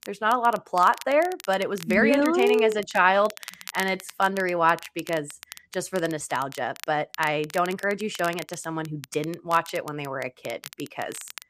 there's not a lot of plot there, but it was very really? entertaining as a child. And it's fun to rewatch because just for the nostalgia. But I don't encourage you showing it to someone who didn't watch it when they were a kid because.